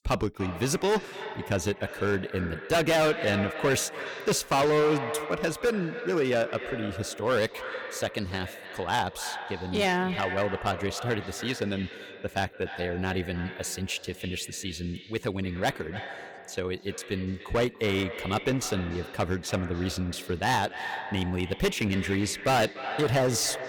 publicly visible because it occurred in the dugout. And of course, this followed what has been really a, a pretty historic. Second half collapse given how well the Padres started the season and the fact that they are not even a cinch to finish the season with a winning record. So it's been quite a comeuppance, and we have covered some of the reasons for that, namely the pitching injuries. But it has